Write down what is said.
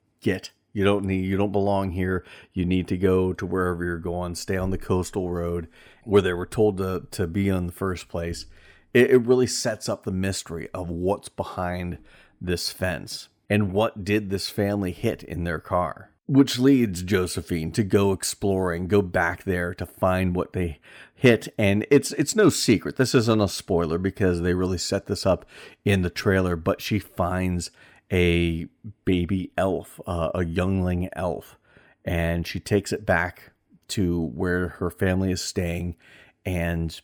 get you don't need, you don't belong here. You need to go to wherever you're going. Stay on the coastal road where they were told to to be in the first place. It really sets up the mystery of what's behind this fence and what did this family hit in their car. Which leads Josephine to go exploring, go back there to find what they hit. And it's, it's no secret. This isn't a spoiler because they really set this up in the trailer. But she finds a baby elf, uh, a youngling elf. And she takes it back to where her family is staying and